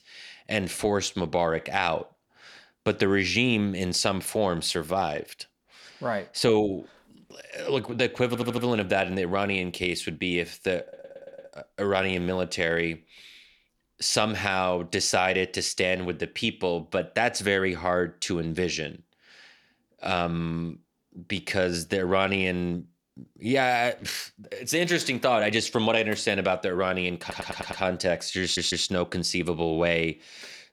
and forced Mubarak out, but the regime, in some form, survived. Right. So, look, the equivalent of that in the Iranian case would be if the Iranian military somehow decided to stand with the people, but that's very hard to envision. Um, because the Iranian, yeah, it's an interesting thought. I just, from what I understand about the Iranian context, there's just no conceivable way